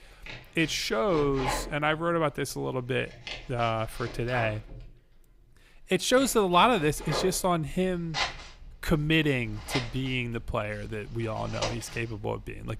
it shows, and I wrote about this a little bit uh, for today, it shows that a lot of this is just on him committing to being the player that we all know he's capable of being.